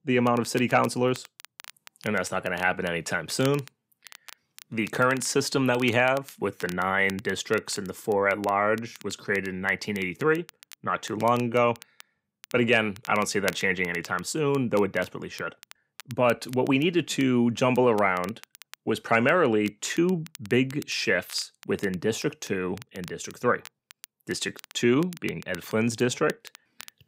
the amount of city councilors, and that's not gonna happen anytime soon. The current system that we have with the nine districts and the four at large was created in 1983, not too long ago. But again, I don't see that changing anytime soon, though it desperately should. But what we needed to jumble around. Was primarily two big shifts within District 2 and District 3. District 2 being Ed Flynn's district,